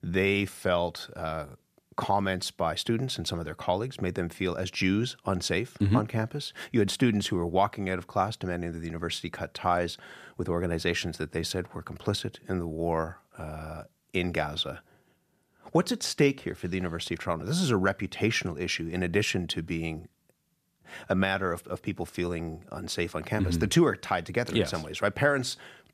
they felt uh, comments by students and some of their colleagues made them feel as jews unsafe mm-hmm. on campus you had students who were walking out of class demanding that the university cut ties with organizations that they said were complicit in the war uh, in gaza What's at stake here for the University of Toronto? This is a reputational issue in addition to being a matter of, of people feeling unsafe on campus. Mm-hmm. The two are tied together yes. in some ways, right? Parents,